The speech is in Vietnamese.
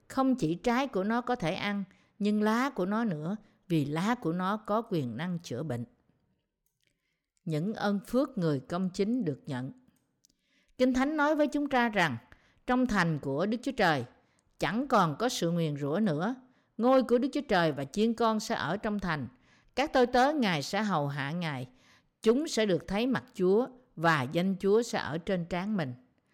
không chỉ trái của nó có thể ăn, nhưng lá của nó nữa, vì lá của nó có quyền năng chữa bệnh. Những ân phước người công chính được nhận Kinh Thánh nói với chúng ta rằng, trong thành của Đức Chúa Trời, chẳng còn có sự nguyền rủa nữa, ngôi của Đức Chúa Trời và chiên con sẽ ở trong thành, các tôi tớ Ngài sẽ hầu hạ Ngài, chúng sẽ được thấy mặt Chúa và danh Chúa sẽ ở trên trán mình.